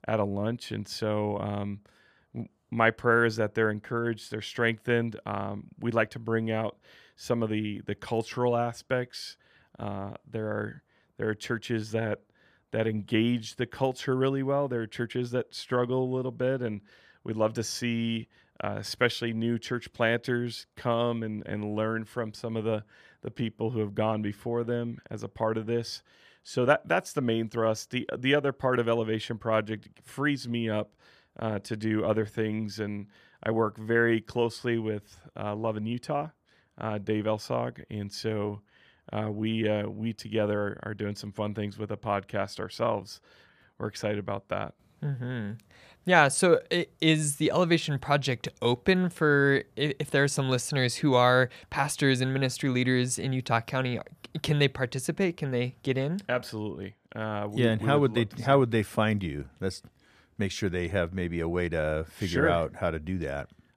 at a lunch, and so. Um, my prayer is that they're encouraged, they're strengthened. Um, we'd like to bring out some of the, the cultural aspects. Uh, there, are, there are churches that that engage the culture really well. There are churches that struggle a little bit, and we'd love to see uh, especially new church planters come and, and learn from some of the, the people who have gone before them as a part of this. So that, that's the main thrust. The, the other part of elevation project frees me up. Uh, to do other things, and I work very closely with uh, Love in Utah, uh, Dave Elsog, and so uh, we uh, we together are doing some fun things with a podcast ourselves. We're excited about that. Mm-hmm. Yeah. So is the Elevation Project open for if there are some listeners who are pastors and ministry leaders in Utah County? Can they participate? Can they get in? Absolutely. Uh, we, yeah. And how would they how would they find you? That's... Make sure they have maybe a way to figure sure. out how to do that.